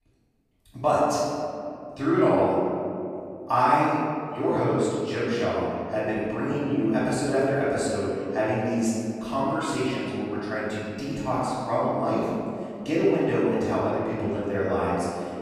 But through it all, I, your host, Joe Shaw, have been bringing you episode after episode, having these conversations where we're trying to detox from life. Get a window into how other people live their lives